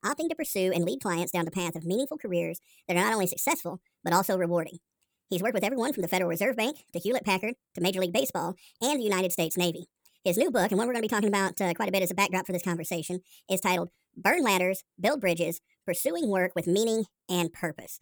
opting to pursue and lead clients down the path of meaningful careers that are not only successful, but also rewarding. He's worked with everyone from the Federal Reserve Bank to Hewlett Packard to Major League Baseball and the United States Navy his new book and one we're going to be talking about uh, quite a bit as a backdrop for this conversation is titled burn ladders build bridges pursuing work with meaning and purpose